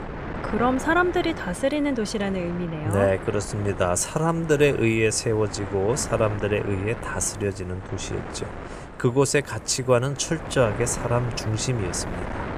그럼 사람들이 다스리는 도시라는 의미네요. 네, 그렇습니다. 사람들의 의에 세워지고 사람들의 의에 다스려지는 도시였죠. 그곳의 가치관은 철저하게 사람 중심이었습니다.